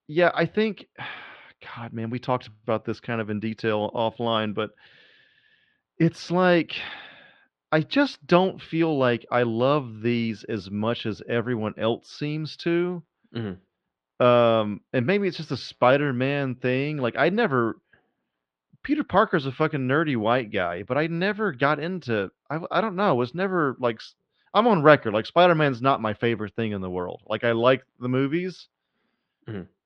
yeah, I think God man, we talked about this kind of in detail offline, but it's like I just don't feel like I love these as much as everyone else seems to. Mm-hmm. Um, and maybe it's just a Spider-Man thing. Like I'd never Peter Parker's a fucking nerdy white guy, but I never got into I I don't know, was never like I'm on record, like Spider-Man's not my favorite thing in the world. Like I like the movies,